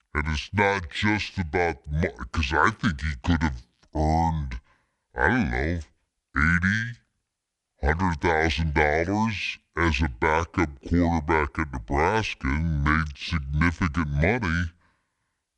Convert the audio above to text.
And it's not just about the money, because I think he could have earned, I don't know, eighty, hundred thousand dollars as a backup quarterback at Nebraska and made significant money,